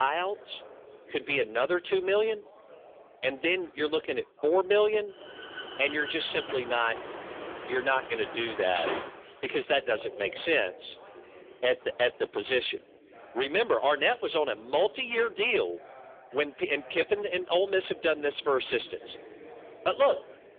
could be another two million. And then you're looking at four million and you're just simply not, you're not going to do that. Because that doesn't make sense at the at the position. Remember, Arnett was on a multi-year deal when P- and Kiffin and Ole Miss have done this for assistance. But look,